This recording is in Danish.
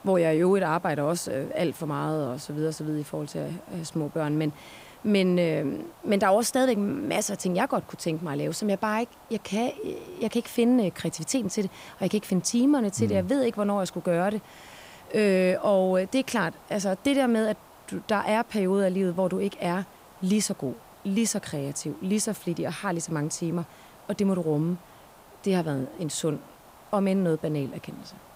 hvor jeg jo arbejder også alt for meget osv. i forhold til små børn. Men, men, øh, men der er jo også stadigvæk masser af ting, jeg godt kunne tænke mig at lave, som jeg bare ikke... Jeg kan, jeg kan ikke finde kreativiteten til det, og jeg kan ikke finde timerne til mm. det. Jeg ved ikke, hvornår jeg skulle gøre det. Øh, og det er klart, altså, det der med, at du, der er perioder i livet, hvor du ikke er lige så god, Lige så kreativ, lige så flittig og har lige så mange timer. Og det må du rumme. Det har været en sund, og men noget banal erkendelse.